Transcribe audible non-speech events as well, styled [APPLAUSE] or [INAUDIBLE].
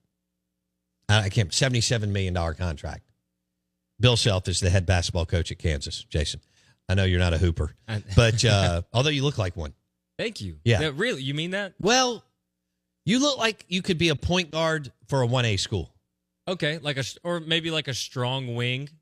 I can't 77 million dollar contract. Bill Self is the head basketball coach at Kansas, Jason. I know you're not a hooper. I, but uh [LAUGHS] although you look like one. Thank you. Yeah. No, really? You mean that? Well you look like you could be a point guard for a one A school. Okay, like a or maybe like a strong wing,